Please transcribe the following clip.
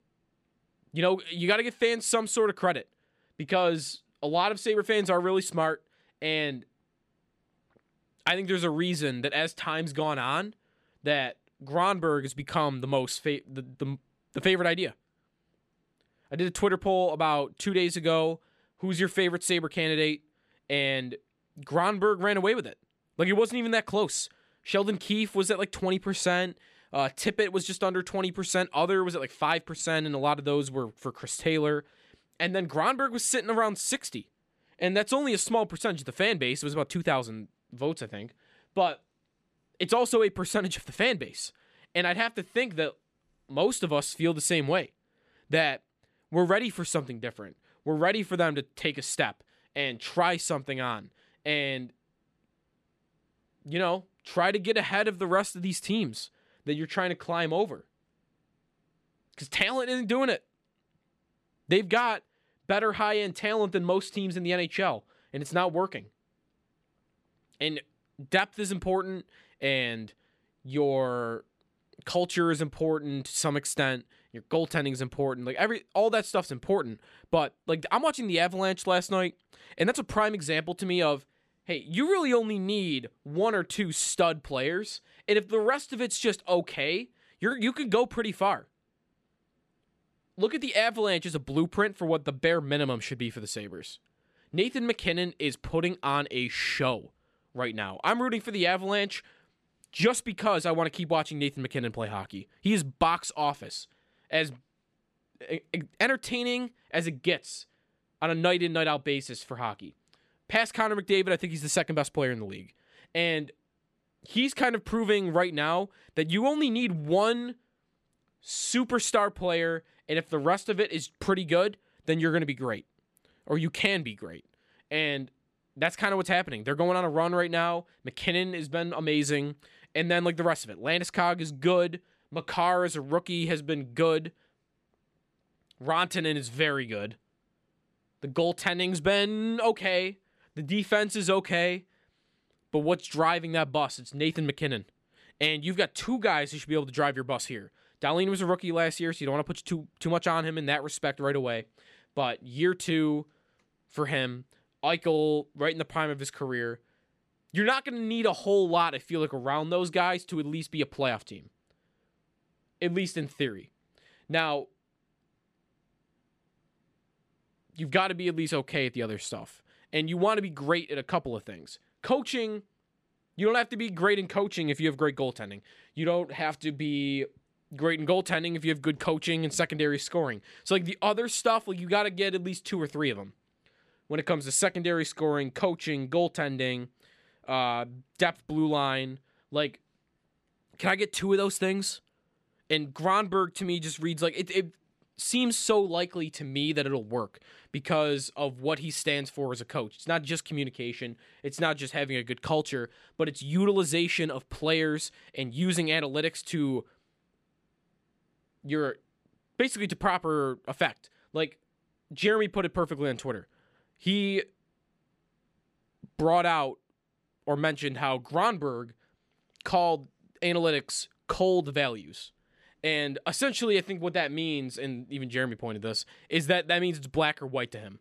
you know, you gotta give fans some sort of credit, because a lot of Sabre fans are really smart, and I think there's a reason that as time's gone on, that Gronberg has become the most, fa- the, the, the favorite idea. I did a Twitter poll about two days ago, who's your favorite Sabre candidate, and Gronberg ran away with it. Like, it wasn't even that close. Sheldon Keefe was at like 20%. Uh, Tippett was just under twenty percent. Other was at like five percent, and a lot of those were for Chris Taylor. And then Gronberg was sitting around sixty, and that's only a small percentage of the fan base. It was about two thousand votes, I think, but it's also a percentage of the fan base. And I'd have to think that most of us feel the same way—that we're ready for something different. We're ready for them to take a step and try something on, and you know, try to get ahead of the rest of these teams that you're trying to climb over. Cuz talent isn't doing it. They've got better high end talent than most teams in the NHL and it's not working. And depth is important and your culture is important to some extent, your goaltending is important. Like every all that stuff's important, but like I'm watching the Avalanche last night and that's a prime example to me of hey you really only need one or two stud players and if the rest of it's just okay you you can go pretty far look at the avalanche as a blueprint for what the bare minimum should be for the sabres nathan mckinnon is putting on a show right now i'm rooting for the avalanche just because i want to keep watching nathan mckinnon play hockey he is box office as entertaining as it gets on a night in night out basis for hockey Past Connor McDavid, I think he's the second best player in the league. And he's kind of proving right now that you only need one superstar player, and if the rest of it is pretty good, then you're going to be great. Or you can be great. And that's kind of what's happening. They're going on a run right now. McKinnon has been amazing. And then, like, the rest of it. Landis Cog is good. Makar, as a rookie, has been good. Rontanen is very good. The goaltending's been okay. The defense is okay, but what's driving that bus? It's Nathan McKinnon. And you've got two guys who should be able to drive your bus here. Darlene was a rookie last year, so you don't want to put too too much on him in that respect right away. But year 2 for him, Eichel right in the prime of his career. You're not going to need a whole lot. I feel like around those guys to at least be a playoff team. At least in theory. Now, you've got to be at least okay at the other stuff and you want to be great at a couple of things coaching you don't have to be great in coaching if you have great goaltending you don't have to be great in goaltending if you have good coaching and secondary scoring so like the other stuff like you gotta get at least two or three of them when it comes to secondary scoring coaching goaltending uh depth blue line like can i get two of those things and gronberg to me just reads like it, it seems so likely to me that it'll work because of what he stands for as a coach. It's not just communication, it's not just having a good culture, but it's utilization of players and using analytics to your basically to proper effect. Like Jeremy put it perfectly on Twitter. He brought out or mentioned how Gronberg called analytics cold values. And essentially, I think what that means, and even Jeremy pointed this, is that that means it's black or white to him.